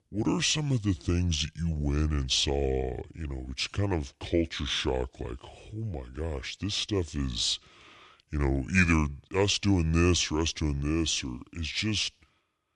What are some of the things that you went and saw? You know, which kind of culture shock? Like, oh my gosh, this stuff is, you know, either us doing this or us doing this, or it's just